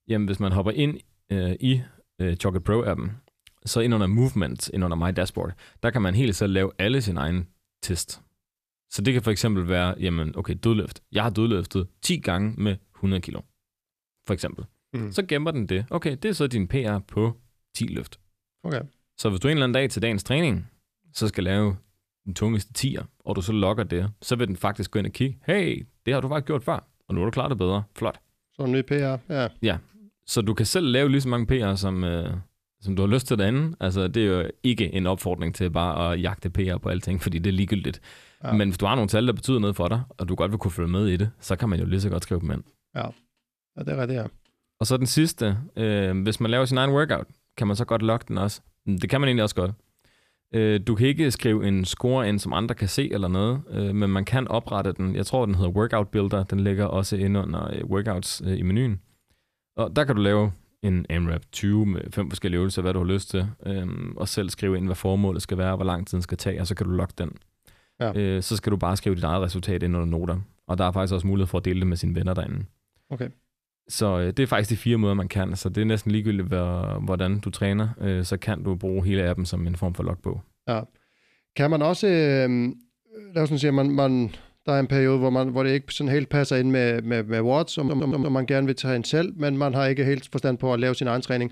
Jamen, hvis man hopper ind øh, i øh, Chocolate Pro-appen, så ind under Movement, ind under My Dashboard, der kan man helt selv lave alle sine egne test. Så det kan for eksempel være, jamen, okay, dødløft. Jeg har dødløftet 10 gange med 100 kilo, for eksempel. Mm-hmm. Så gemmer den det. Okay, det er så din PR på 10 løft. Okay. Så hvis du en eller anden dag til dagens træning, så skal lave den tungeste 10'er, og du så lokker det, så vil den faktisk gå ind og kigge. Hey, det har du faktisk gjort før, og nu er du klaret det bedre. Flot. Så en ny PR, ja. Ja, så du kan selv lave lige så mange PR'er, som, øh, som... du har lyst til det andet, altså det er jo ikke en opfordring til bare at jagte PR på alting, fordi det er ligegyldigt. Ja. Men hvis du har nogle tal, der betyder noget for dig, og du godt vil kunne følge med i det, så kan man jo lige så godt skrive dem ind. Ja, og det er det ja. Og så den sidste. Øh, hvis man laver sin egen workout, kan man så godt logge den også. Det kan man egentlig også godt. Øh, du kan ikke skrive en score ind, som andre kan se eller noget, øh, men man kan oprette den. Jeg tror, at den hedder Workout Builder. Den ligger også inde under Workouts øh, i menuen. Og der kan du lave en AMRAP 20 med fem forskellige øvelser, hvad du har lyst til, øh, og selv skrive ind, hvad formålet skal være, hvor lang tid den skal tage, og så kan du logge den Ja. Øh, så skal du bare skrive dit eget resultat ind under noter. Og der er faktisk også mulighed for at dele det med sine venner derinde. Okay. Så øh, det er faktisk de fire måder, man kan, så det er næsten ligegyldigt, hver, hvordan du træner. Øh, så kan du bruge hele appen som en form for logbook. Ja. Kan man også... Lad os sige, man der er en periode, hvor, man, hvor det ikke sådan helt passer ind med, med, med Words, og man gerne vil en selv, men man har ikke helt forstand på at lave sin egen træning.